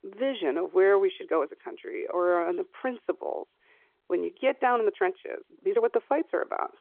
vision of where we should go as a country or on the principles, when you get down in the trenches, these are what the fights are about.